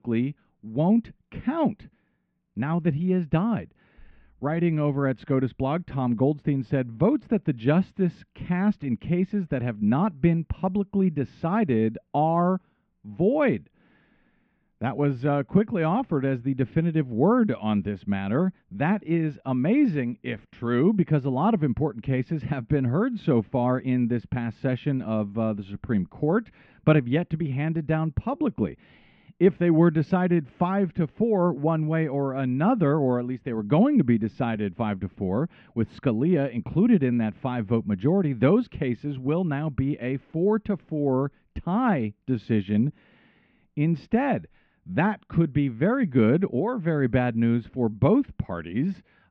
won't count now that he has died. Writing over at SCOTUS blog, Tom Goldstein said votes that the justice cast in cases that have not been publicly decided are. Void. That was uh, quickly offered as the definitive word on this matter. That is amazing if true, because a lot of important cases have been heard so far in this past session of uh, the Supreme Court, but have yet to be handed down publicly. If they were decided five to four, one way or another, or at least they were going to be decided five to four, with Scalia included in that five vote majority, those cases will now be a four to four tie decision instead. That could be very good or very bad news for both parties.